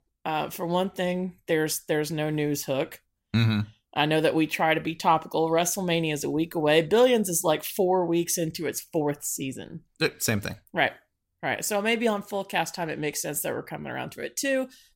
Uh, for one thing, there's, there's no news hook. Mm-hmm. I know that we try to be topical. WrestleMania is a week away, Billions is like four weeks into its fourth season. Yeah, same thing. Right. Right, so maybe on full cast time, it makes sense that we're coming around to it too.